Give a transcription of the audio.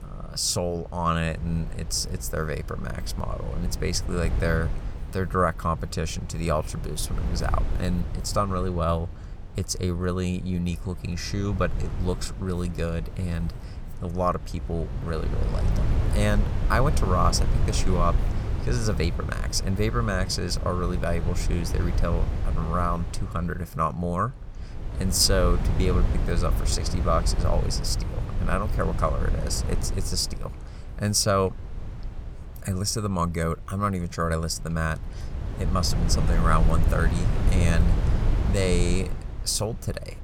uh, sole on it, and it's it's their Vapor Max model, and it's basically like their their direct competition to the Ultra Boost when it was out, and it's done really well. It's a really unique looking shoe, but it looks really good, and a lot of people really really like them. And I went to Ross, I picked the shoe up because it's a Vapor Max, and Vapor Maxes are really valuable shoes. They retail at around two hundred, if not more and so to be able to pick those up for 60 bucks is always a steal and i don't care what color it is it's, it's a steal and so i listed them on goat i'm not even sure what i listed them at it must have been something around 130 and they sold today